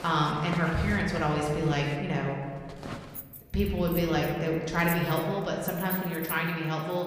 um, and her parents would always be like, you know. People would be like, they would try to be helpful, but sometimes when you're trying to be helpful,